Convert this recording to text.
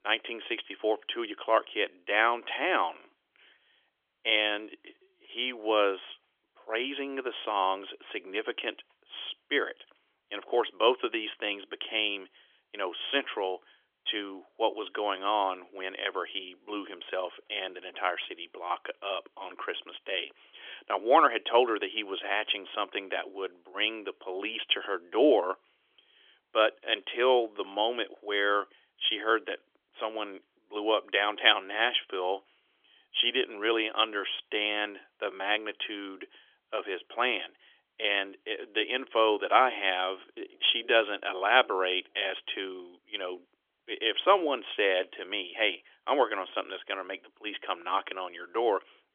Petulia Clark hit "Downtown," and he was praising the song's significant spirit. And of course, both of these things became, you know, central. To what was going on whenever he blew himself and an entire city block up on Christmas Day. Now, Warner had told her that he was hatching something that would bring the police to her door, but until the moment where she heard that someone blew up downtown Nashville, she didn't really understand the magnitude of his plan. And the info that I have, she doesn't elaborate as to, you know, if someone said to me, "Hey, I'm working on something that's going to make the police come knocking on your door,"